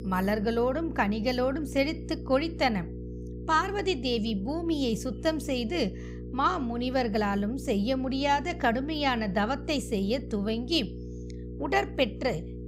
மலர்களோடும் கனிகளோடும் செழித்து கொழித்தன பார்வதி தேவி பூமியை சுத்தம் செய்து மா முனிவர்களாலும் செய்ய முடியாத கடுமையான தவத்தை செய்ய துவங்கி உடற்பெற்று